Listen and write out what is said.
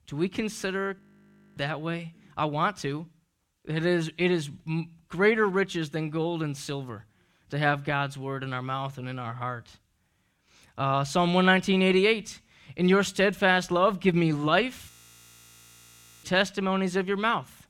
Do we consider that way? I want to. It is, it is greater riches than gold and silver. To have God's word in our mouth and in our heart. Uh, Psalm 119.88 In your steadfast love, give me life testimonies of your mouth,